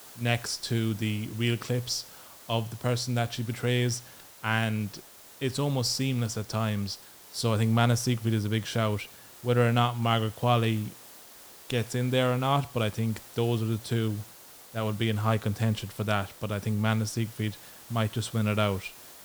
next to the real clips of the person that she betrays, and it's almost seamless at times. So I think Man of Siegfried is a big shout. Whether or not Margaret Qualley gets in there or not, but I think those are the two that would be in high contention for that. But I think Man of Siegfried might just win it out.